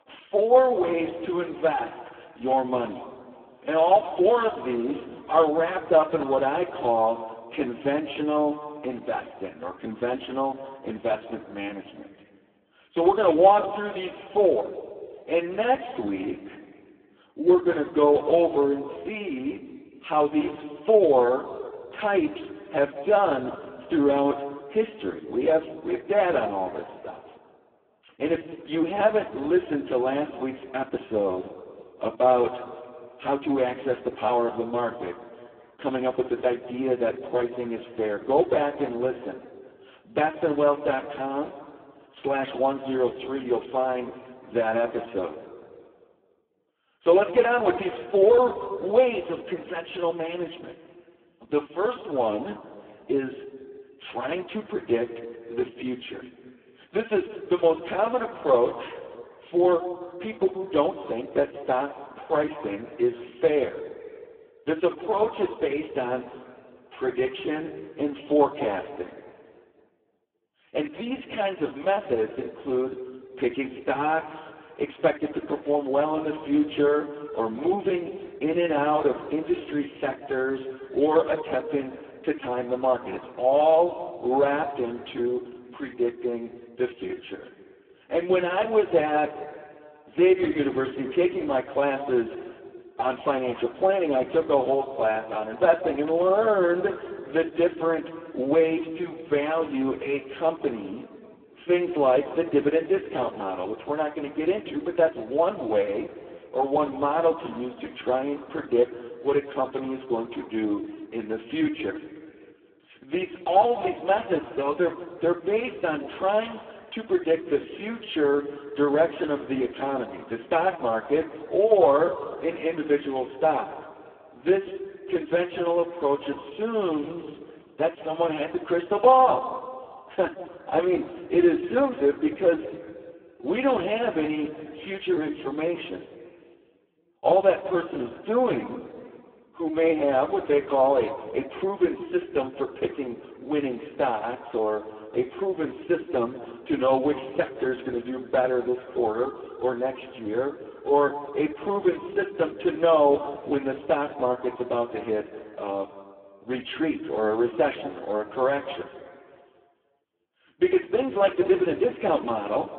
four ways to invest your money. And all four of these are wrapped up in what I call conventional investing or conventional investment management. So we're gonna walk through these four. And next week, we're gonna go over and see how these four types have done throughout history. We have we have data on all this stuff. And if you haven't listened to last week's episode about how to access the power of the market, coming up with this idea that pricing is fair, go back and listen. BestinWealth.com. Slash 103, you'll find that episode. So let's get on with these four ways of conventional management. The first one is trying to predict the future. This is the most common approach for people who don't think that stock pricing is fair. This approach is based on prediction and forecasting. And these kinds of methods include picking stocks expected to perform well in the future, or moving in and out of industry sectors, or attempting to time the market. It's all wrapped into predicting the future. And when I was at Xavier University taking my classes, on financial planning, I took a whole class on investing and learned the different ways to value a company. Things like the dividend discount model, which we're not going to get into, but that's one way or one model to use to try and predict what a company is going to do in the future. These all of these methods though they're, they're based on trying to predict the future direction of the economy the stock market or an individual stock this conventional approach assumes that someone has a crystal ball i mean it assumes it because we don't have any future information all that person is doing who may have what they call a, a proven system for picking winning stocks, or a proven system to know which sector is going to do better this quarter or next year, or a proven system to know when the stock market's about to hit a retreat or a recession or a correction. Because things like the dividend discount model,